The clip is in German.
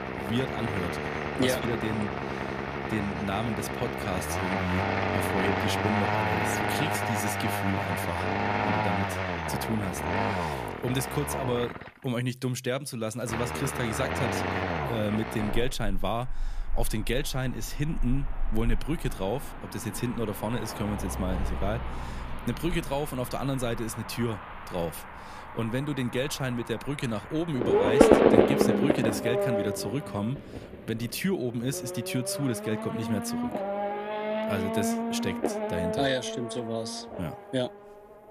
weird anhört. Was ja. wieder den, den Namen des Podcasts irgendwie hervorhebt, die Spinnen doch alle. Du kriegst dieses Gefühl einfach, wenn du damit zu tun hast. Um das kurz aber, um euch nicht dumm sterben zu lassen, also was Christa gesagt hat äh, mit dem Geldschein war, auf den Geldschein ist hinten wohl eine Brücke drauf, ob das jetzt hinten oder vorne ist, können wir uns jetzt mal ist egal. Eine Brücke drauf und auf der anderen Seite ist eine Tür drauf. Und wenn du den Geldschein mit der Brücke nach oben überreißt, dann gibt es eine Brücke, das Geld kann wieder zurückkommen. Wenn die Tür oben ist, ist die Tür zu, das Geld kommt nicht mehr zurück. Also das steckt dahinter. Ah, ja, stimmt, so war es. Ja. ja.